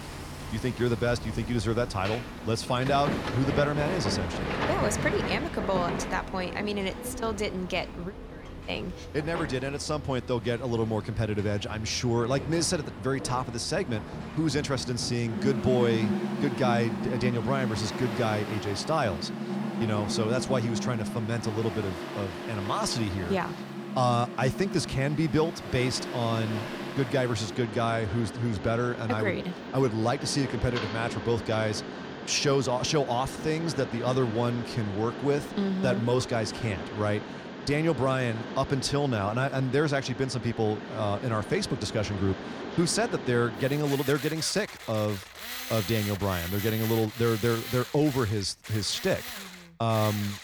You think you're the best. You think you deserve that title. Let's find out who the better man is, essentially. Yeah, it was pretty amicable up to that point. I mean, and it still didn't get rude or anything. It never did. And at some point, they'll get a little more competitive edge, I'm sure. Like Miz said at the very top of the segment, who's interested in seeing good boy, good guy Daniel Bryan versus good guy AJ Styles? You know, so that's why he was trying to foment a little bit of, of animosity here. Yeah. Uh, I think this can be built based on. Good guy versus good guy. Who's who's better? And Agreed. I, would, I would like to see a competitive match where both guys shows off, show off things that the other one can work with mm-hmm. that most guys can't. Right? Daniel Bryan up until now, and I, and there's actually been some people uh, in our Facebook discussion group who said that they're getting a little, they're getting sick of of Daniel Bryan. They're getting a little, they're they're they're over his his stick, mm-hmm. um,